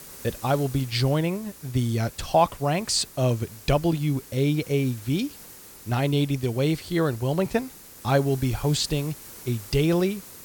that I will be joining the uh, talk ranks of WAAV, nine eighty the Wave here in Wilmington. I will be hosting a daily